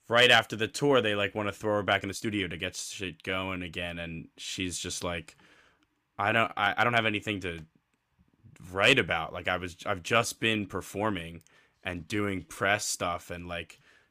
right after the tour they like want to throw her back in the studio to get shit going again and she's just like i don't i, I don't have anything to Write about like I was. I've just been performing and doing press stuff, and like,